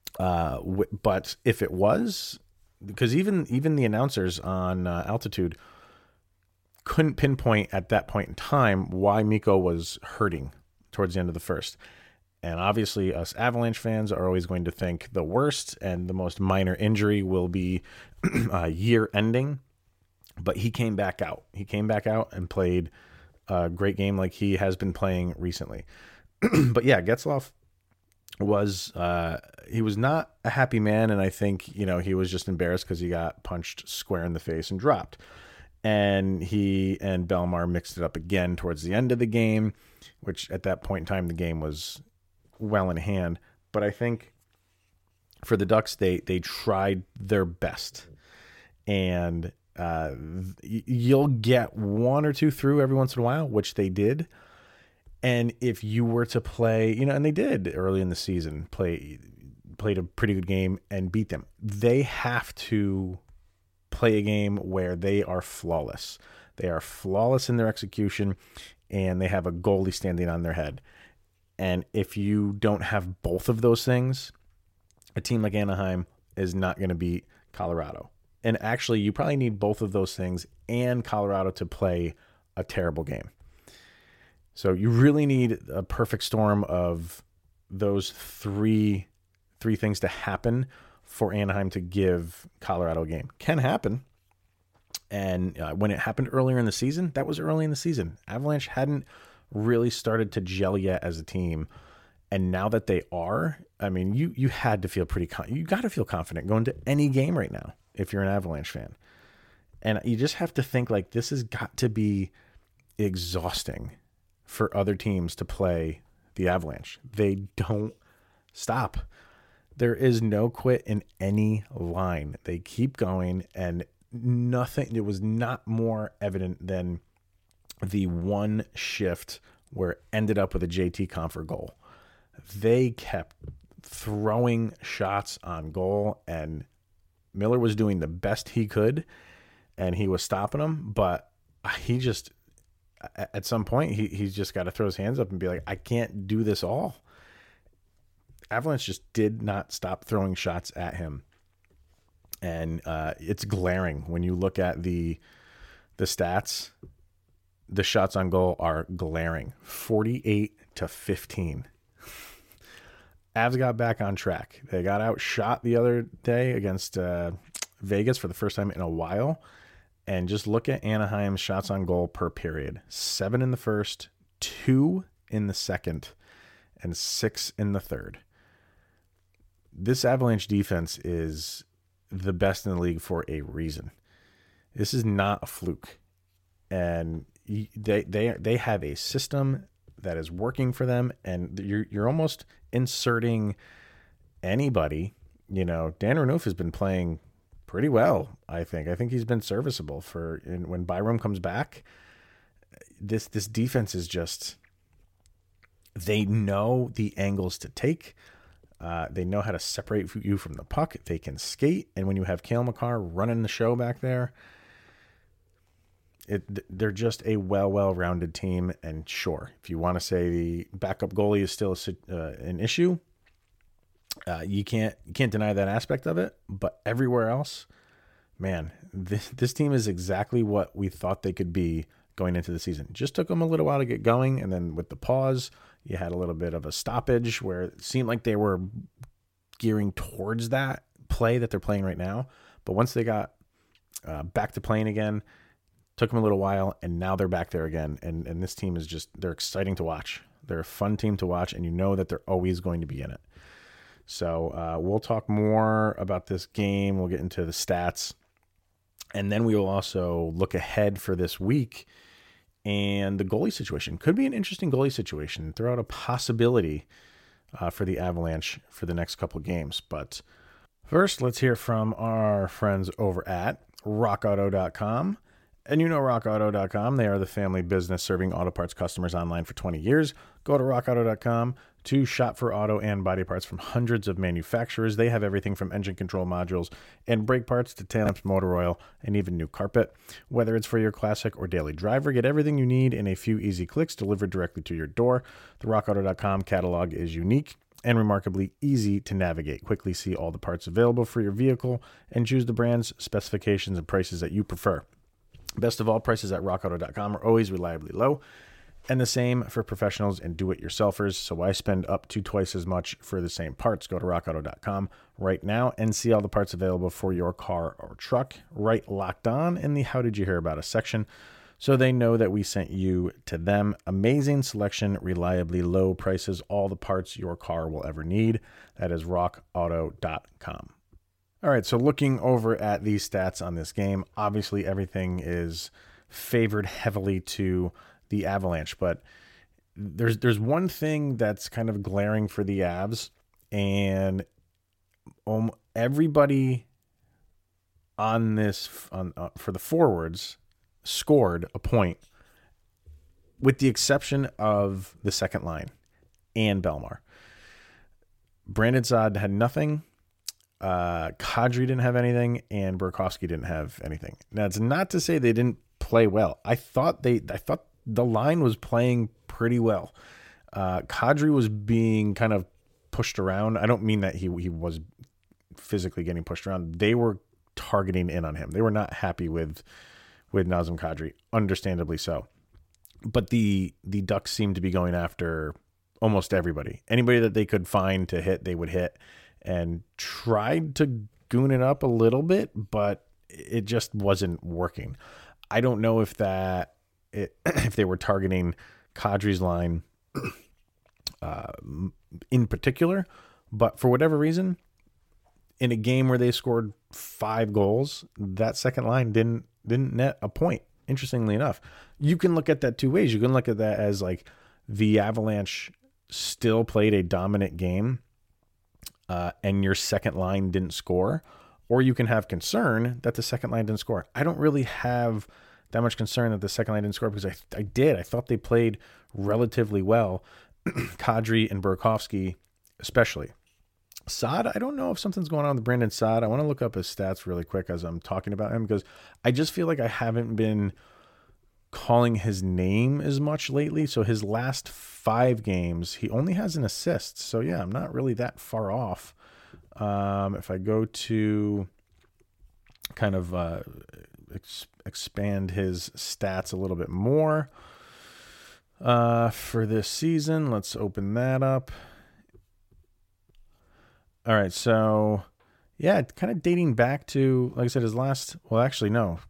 Uh, w- but if it was, because even even the announcers on uh, altitude couldn't pinpoint at that point in time why miko was hurting towards the end of the first and obviously us avalanche fans are always going to think the worst and the most minor injury will be a year ending but he came back out he came back out and played a great game like he has been playing recently but yeah getzloff was uh, he was not a happy man and i think you know he was just embarrassed because he got punched square in the face and dropped and he and Belmar mixed it up again towards the end of the game, which at that point in time the game was well in hand. But I think for the Ducks, they they tried their best, and uh, you'll get one or two through every once in a while, which they did. And if you were to play, you know, and they did early in the season, play played a pretty good game and beat them. They have to play a game where they are flawless. They are flawless in their execution and they have a goalie standing on their head. And if you don't have both of those things, a team like Anaheim is not going to beat Colorado. And actually, you probably need both of those things and Colorado to play a terrible game. So you really need a perfect storm of those three three things to happen. For Anaheim to give Colorado a game can happen, and uh, when it happened earlier in the season, that was early in the season. Avalanche hadn't really started to gel yet as a team, and now that they are, I mean, you you had to feel pretty con- you got to feel confident going to any game right now if you're an Avalanche fan, and you just have to think like this has got to be exhausting for other teams to play the Avalanche. They don't stop there is no quit in any line they keep going and nothing it was not more evident than the one shift where it ended up with a jt confer goal they kept throwing shots on goal and miller was doing the best he could and he was stopping them but he just at some point he he's just got to throw his hands up and be like i can't do this all Avalanche just did not stop throwing shots at him. And uh, it's glaring when you look at the the stats. The shots on goal are glaring 48 to 15. Avs got back on track. They got outshot the other day against uh, Vegas for the first time in a while. And just look at Anaheim's shots on goal per period seven in the first, two in the second, and six in the third. This avalanche defense is the best in the league for a reason. This is not a fluke. And they they, they have a system that is working for them. And you're, you're almost inserting anybody. You know, Dan Renouf has been playing pretty well, I think. I think he's been serviceable for and when Byron comes back. This This defense is just, they know the angles to take. Uh, they know how to separate you from the puck. They can skate, and when you have Kale McCarr running the show back there, th- they are just a well, well-rounded team. And sure, if you want to say the backup goalie is still a, uh, an issue, uh, you can't you can't deny that aspect of it. But everywhere else, man, this this team is exactly what we thought they could be going into the season. Just took them a little while to get going, and then with the pause. You had a little bit of a stoppage where it seemed like they were gearing towards that play that they're playing right now. But once they got uh, back to playing again, took them a little while, and now they're back there again. and And this team is just—they're exciting to watch. They're a fun team to watch, and you know that they're always going to be in it. So uh, we'll talk more about this game. We'll get into the stats, and then we will also look ahead for this week. And the goalie situation could be an interesting goalie situation. Throw out a possibility uh, for the Avalanche for the next couple games. But first, let's hear from our friends over at rockauto.com. And you know rockauto.com. They are the family business serving auto parts customers online for 20 years. Go to rockauto.com to shop for auto and body parts from hundreds of manufacturers. They have everything from engine control modules and brake parts to tail motor oil, and even new carpet. Whether it's for your classic or daily driver, get everything you need in a few easy clicks delivered directly to your door. The rockauto.com catalog is unique and remarkably easy to navigate. Quickly see all the parts available for your vehicle and choose the brands, specifications, and prices that you prefer. Best of all, prices at rockauto.com are always reliably low and the same for professionals and do-it-yourselfers, so why spend up to twice as much for the same parts? Go to rockauto.com right now and see all the parts available for your car or truck. Right locked on in the how did you hear about us section so they know that we sent you to them. Amazing selection, reliably low prices, all the parts your car will ever need. That is rockauto.com. All right, so looking over at these stats on this game, obviously everything is favored heavily to the Avalanche, but there's there's one thing that's kind of glaring for the Avs, and everybody on this on, uh, for the forwards scored a point with the exception of the second line and Belmar. Brandon Zod had nothing uh Kadri didn't have anything and Burkowski didn't have anything. Now it's not to say they didn't play well. I thought they I thought the line was playing pretty well. Uh Kadri was being kind of pushed around. I don't mean that he he was physically getting pushed around. They were targeting in on him. They were not happy with with Nazem Kadri, understandably so. But the the Ducks seemed to be going after Almost everybody, anybody that they could find to hit, they would hit, and tried to goon it up a little bit, but it just wasn't working. I don't know if that it, if they were targeting Kadri's line uh, in particular, but for whatever reason, in a game where they scored five goals, that second line didn't didn't net a point. Interestingly enough, you can look at that two ways. You can look at that as like the Avalanche. Still played a dominant game, uh, and your second line didn't score, or you can have concern that the second line didn't score. I don't really have that much concern that the second line didn't score because I, I did, I thought they played relatively well, Kadri and Burkovsky, especially. Sad, I don't know if something's going on with Brandon Sad. I want to look up his stats really quick as I'm talking about him because I just feel like I haven't been calling his name as much lately so his last five games he only has an assist so yeah i'm not really that far off um, if i go to kind of uh, ex- expand his stats a little bit more uh, for this season let's open that up all right so yeah, kind of dating back to, like I said, his last... Well, actually, no.